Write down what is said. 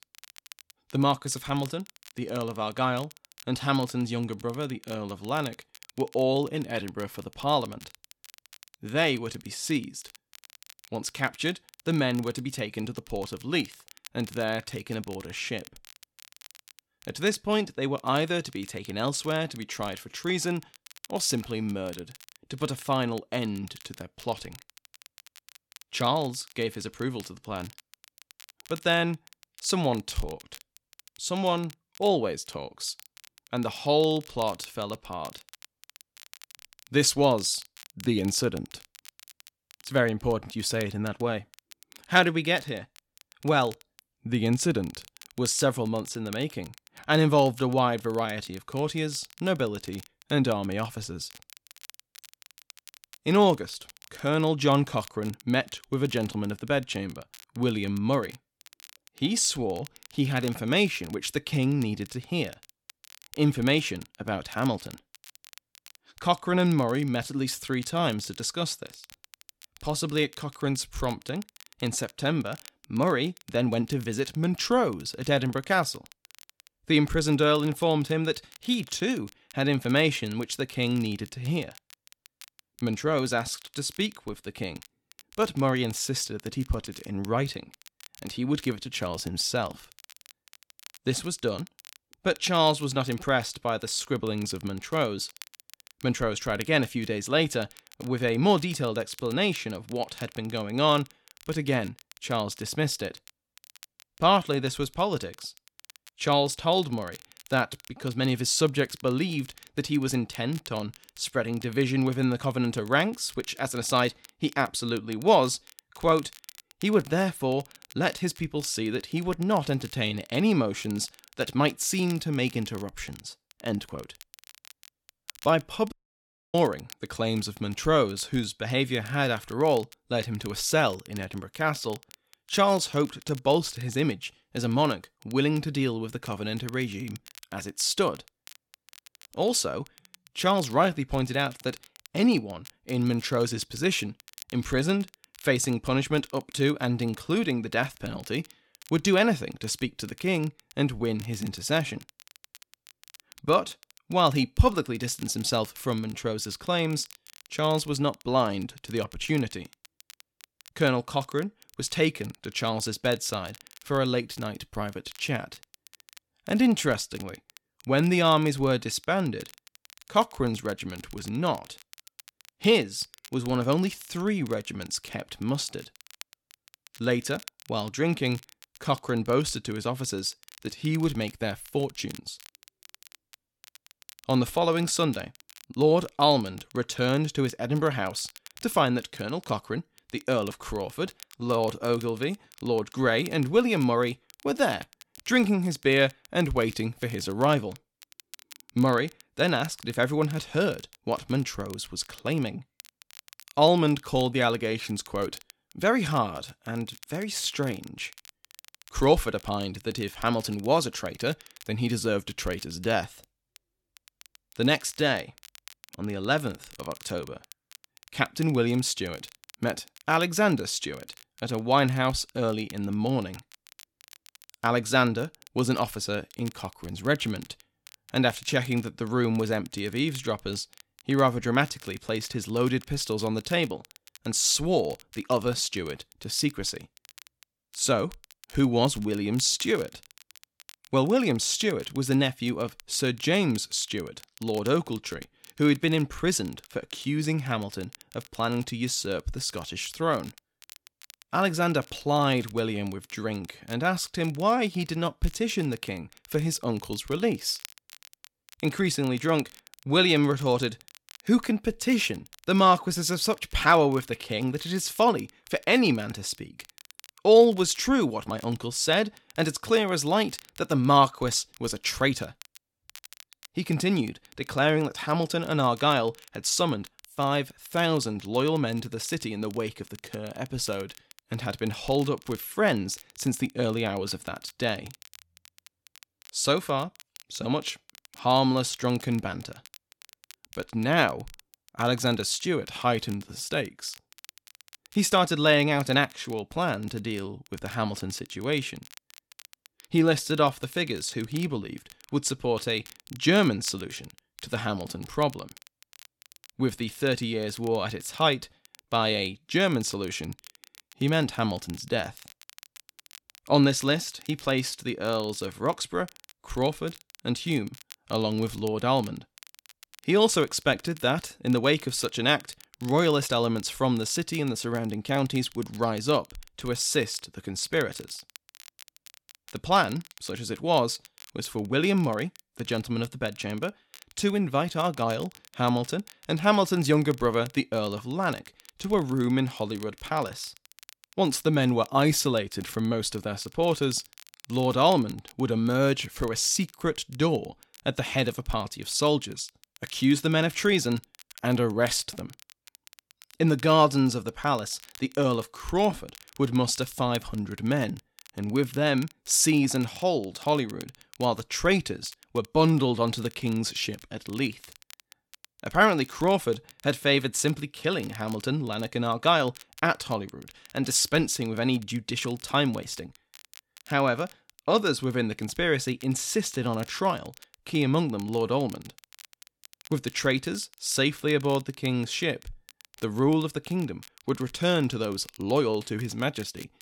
the marquis of hamilton, the earl of argyle, and hamilton's younger brother, the earl of lanark, were all in edinburgh for the parliament. they were to be seized. once captured, the men were to be taken to the port of leith, and there taken aboard a ship. at this point they were either to be taken elsewhere to be tried for treason, or simply murdered to put a final end to their plotting. Charles gave his approval to the plan. But then someone talked. Someone always talks. And the whole plot fell apart. This was the incident. It's very important you say it in that way. How did we get here? Well, the incident was several months in the making and involved a wide variety of courtiers, nobility, and army officers. In August, Colonel John Cochrane met with a gentleman of the bedchamber, William Murray. He swore he had information which the King needed to hear. Information about Hamilton. Cochrane and Murray met at least three times to discuss this. Possibly at Cochrane's prompting, in September, Murray then went to visit Montrose at Edinburgh Castle. The imprisoned Earl informed him that he, too, had information which the King needed to hear. Montrose asked to speak with the king, but Murray insisted that he put it in writing, and he would give it to Charles himself. This was done, but Charles was not impressed by the scribblings of Montrose. Montrose tried again a few days later, with a more detailed explanation of what had been going on, but again Charles dismissed it. Partly this was politics. Charles told Murray, that, because many of his subjects believed that he was intent on spreading division within the Covenanter ranks, which, as an aside, he absolutely was, quote, he would therefore let his people see that he would not entertain any motions that might seem to make interruptions. End quote. By publicly ignoring the claims of Montrose, whose behaviour had, after all, led him to a cell in Edinburgh Castle, Charles hoped to bolster his image as a monarch willing to deal with the Covenanter regime. As it stood. Also, Charles rightly pointed out that anyone in Montrose's position, imprisoned, facing punishment up to and including the death penalty, would do anything to speak to the King and win his intercession. But, while he publicly distanced himself from Montrose's claims, Charles was not blind to the opportunity. Colonel Cochrane was taken to Charles's bedside for a late night private chat. And interestingly, when the armies were disbanded, Cochrane's regiment was not. His was one of only three regiments kept mustered. Later, while drinking, Cochrane boasted to his officers that he would make their fortunes. On the following Sunday, Lord Almond returned to his Edinburgh house to find that Colonel Cochrane, the Earl of Crawford, Lord Ogilvy, Lord Grey, and William Murray were there drinking his beer and waiting for his arrival. Murray then asked if everyone had heard what Montrose was claiming. Almond called the allegations, quote, very hard and very strange. Crawford opined that if Hamilton was a traitor, then he deserved a traitor's death. The next day, on the eleventh of October, Captain William Stewart met Alexander Stewart at a wine house early in the morning alexander was an officer in cochrane's regiment, and after checking that the room was empty of eavesdroppers, he rather dramatically placed his loaded pistols on the table and swore the other steward to secrecy. so who was william stewart? well, william stewart was the nephew of sir james stewart, lord ochiltree, who had been imprisoned for accusing hamilton of planning to usurp the scottish throne. Alexander plied William with drink and asked him why he did not petition the king for his uncle's release. Increasingly drunk, William retorted, Who can petition? The Marquis is of such power with the king that it is folly for any man to speak. All was true what my uncle said, and it's clear as light that the Marquis was a traitor. He continued, declaring that Hamilton and Argyll had summoned five thousand loyal men to the city in the wake of the Kerr episode. And had been holed up with friends since the early hours of that day. So far, so much harmless drunken banter. But now, Alexander Stewart heightened the stakes. He started laying out an actual plan to deal with the Hamilton situation. He listed off the figures who he believed would support a German solution to the Hamilton problem. With the Thirty Years' War at its height, by a German solution, he meant Hamilton's death. On this list, he placed the Earls of Roxburgh, Crawford, and Hume, along with Lord Almond. He also expected that, in the wake of such an act, Royalist elements from the city and the surrounding counties would rise up to assist the conspirators. The plan, such as it was, was for William Murray, the gentleman of the bedchamber, to invite Argyle, Hamilton, and Hamilton's younger brother, the Earl of Lanark, to a room in Holyrood Palace. Once the men were isolated from most of their supporters, Lord Almond would emerge through a secret door at the head of a party of soldiers, accuse the men of treason, and arrest them. In the gardens of the palace, the Earl of Crawford would muster 500 men, and with them seize and hold Holyrood while the traitors were bundled onto the King's ship at Leith. Apparently, Crawford had favoured simply killing Hamilton, Lanark, and Argyll, at Holyrood and dispensing with any judicial time wasting. However, others within the conspiracy insisted on a trial, key among them Lord Almond. With the traitors safely aboard the King's ship, the rule of the kingdom would return to those loyal to His Majesty,